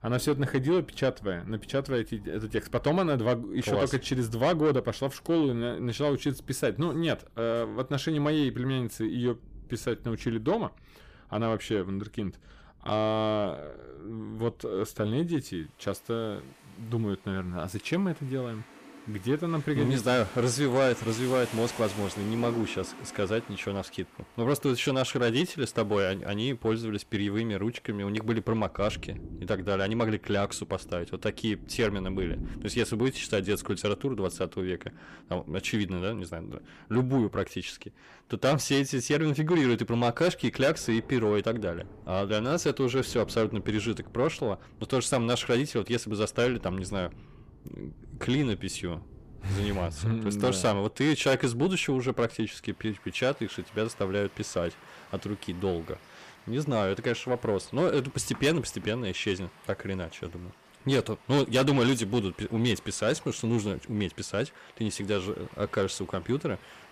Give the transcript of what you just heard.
Она все это находила, печатая этот текст. Потом она еще только через два года пошла в школу и на, начала учиться писать. Ну, нет, э, в отношении моей племянницы ее писать научили дома. Она вообще вундеркинд. А вот остальные дети часто думают, наверное, а зачем мы это делаем? Где-то нам пригодится. Не знаю, развивает, развивает мозг, возможно, не могу сейчас сказать ничего на скидку. Но просто вот еще наши родители с тобой, они, они пользовались перьевыми ручками, у них были промокашки и так далее. Они могли кляксу поставить. Вот такие термины были. То есть, если вы будете читать детскую литературу 20 века, там, очевидно, да, не знаю, да, любую практически, то там все эти термины фигурируют. И промокашки, и кляксы, и перо, и так далее. А для нас это уже все абсолютно пережиток прошлого. Но то же самое, наши родители, вот если бы заставили, там, не знаю, клинописью заниматься. То есть то же самое. Вот ты человек из будущего уже практически печатаешь, и тебя заставляют писать от руки долго. Не знаю, это, конечно, вопрос. Но это постепенно-постепенно исчезнет, так или иначе, я думаю. Нету. Ну, я думаю, люди будут уметь писать, потому что нужно уметь писать. Ты не всегда же окажешься у компьютера.